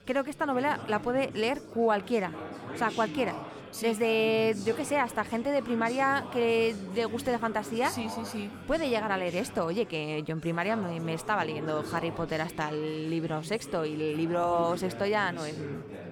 Creo que esta novela la puede leer cualquiera. O sea, cualquiera. Sí. Desde, yo qué sé, hasta gente de primaria que le guste la fantasía. Sí, sí, sí. Puede llegar a leer esto. Oye, que yo en primaria me, me estaba leyendo Harry Potter hasta el libro sexto. Y el libro sexto ya no es.